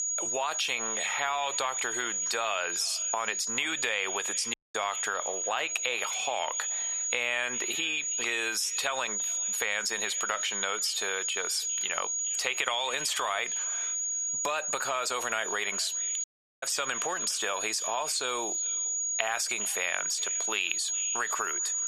Watching how Doctor Who does on its new day with its new doctor, like a hawk. And he is telling fans in his production notes to just, you know, take it all in stride. But because overnight ratings have some importance still, he's also asking fans to please recruit.